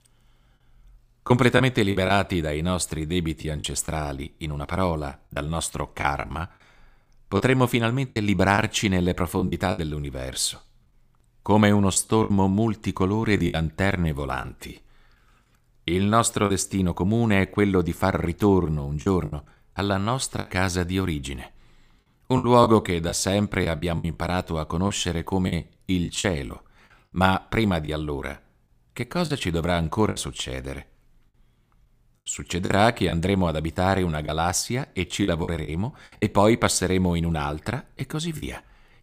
Completamente liberati dai nostri debiti ancestrali, in una parola dal nostro karma, potremo finalmente librarci nelle profondità dell'universo, come uno stormo multicolore di lanterne volanti. Il nostro destino comune è quello di far ritorno un giorno alla nostra casa di origine. Un luogo che da sempre abbiamo imparato a conoscere come il cielo, ma prima di allora, che cosa ci dovrà ancora succedere? Succederà che andremo ad abitare una galassia e ci lavoreremo, e poi passeremo in un'altra, e così via,